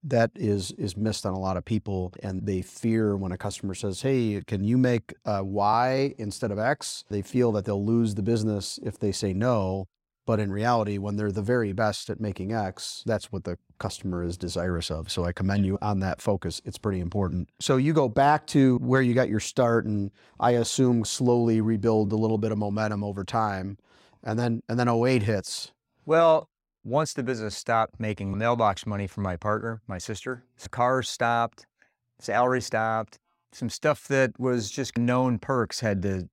that is is missed on a lot of people and they fear when a customer says hey can you make a y instead of x they feel that they'll lose the business if they say no but in reality, when they're the very best at making X, that's what the customer is desirous of. So I commend you on that focus. It's pretty important. So you go back to where you got your start, and I assume slowly rebuild a little bit of momentum over time, and then and then 08 hits. Well, once the business stopped making mailbox money for my partner, my sister, cars stopped, salary stopped, some stuff that was just known perks had to